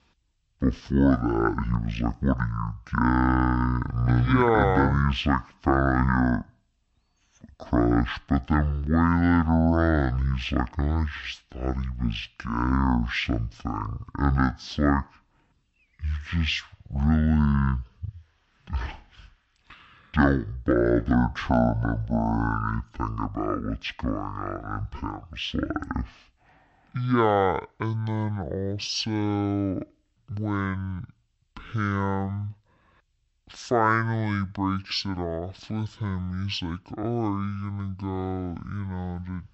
Before that, he was like, "What are you gay?" And then, yeah. and then he's like, found out your crush. But then, way later on, he's like, oh, "I just thought he was gay or something." And it's like, you just really don't bother to remember anything about what's going on in Pam's life. Yeah, and then also when Pam finally breaks it off with him, he's like, "Oh, are you going to go, you know, to